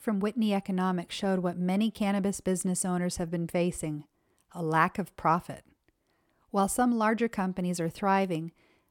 from Whitney Economics showed what many cannabis business owners have been facing a lack of profit. While some larger companies are thriving,